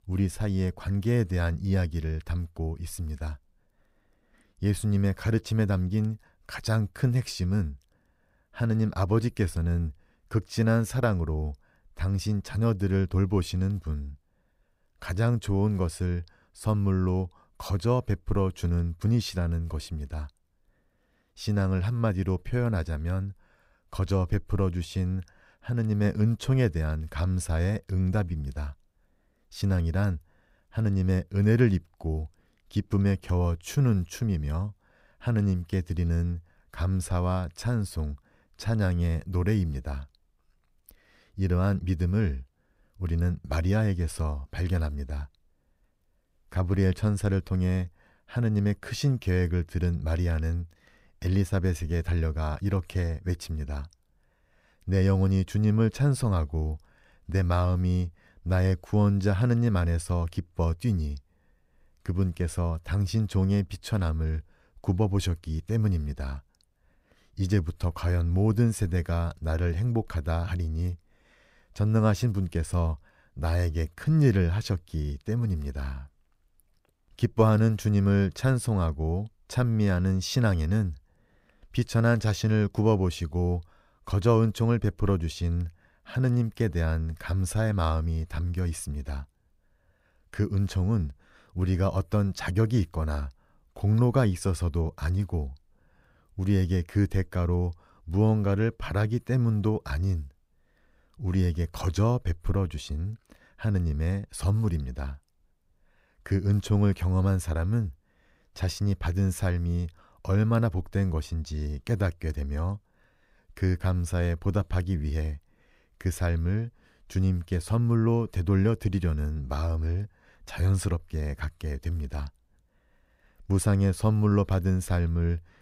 우리 사이의 관계에 대한 이야기를 담고 있습니다. 예수님의 가르침에 담긴 가장 큰 핵심은 하느님 아버지께서는 극진한 사랑으로 당신 자녀들을 돌보시는 분, 가장 좋은 것을 선물로 거저 베풀어 주는 분이시라는 것입니다. 신앙을 한마디로 표현하자면 거저 베풀어 주신 하느님의 은총에 대한 감사의 응답입니다. 신앙이란 하느님의 은혜를 입고 기쁨에 겨워 추는 춤이며 하느님께 드리는 감사와 찬송, 찬양의 노래입니다. 이러한 믿음을 우리는 마리아에게서 발견합니다. 가브리엘 천사를 통해 하느님의 크신 계획을 들은 마리아는 엘리사벳에게 달려가 이렇게 외칩니다. 내 영혼이 주님을 찬송하고 내 마음이 나의 구원자 하느님 안에서 기뻐 뛰니 그분께서 당신 종의 비천함을 굽어 보셨기 때문입니다. 이제부터 과연 모든 세대가 나를 행복하다 하리니 전능하신 분께서 나에게 큰 일을 하셨기 때문입니다. 기뻐하는 주님을 찬송하고 찬미하는 신앙에는 비천한 자신을 굽어 보시고 거저 은총을 베풀어 주신 하느님께 대한 감사의 마음이 담겨 있습니다. 그 은총은 우리가 어떤 자격이 있거나 공로가 있어서도 아니고 우리에게 그 대가로 무언가를 바라기 때문도 아닌 우리에게 거저 베풀어 주신 하느님의 선물입니다. 그 은총을 경험한 사람은 자신이 받은 삶이 얼마나 복된 것인지 깨닫게 되며 그 감사에 보답하기 위해 그 삶을 주님께 선물로 되돌려 드리려는 마음을 자연스럽게 갖게 됩니다. 무상의 선물로 받은 삶을